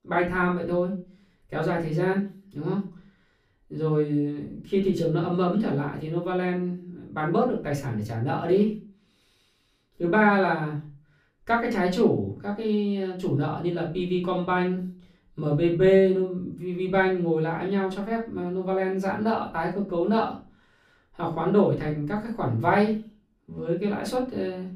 buy time vậy thôi kéo dài thời gian đúng không rồi khi thị trường nó ấm ấm trở lại thì Novaland bán bớt được tài sản để trả nợ đi thứ ba là các cái trái chủ các cái chủ nợ như là PV Combine MBB, VB Bank ngồi lại với nhau cho phép Novaland giãn nợ, tái cơ cấu nợ hoặc hoán đổi thành các cái khoản vay với cái lãi suất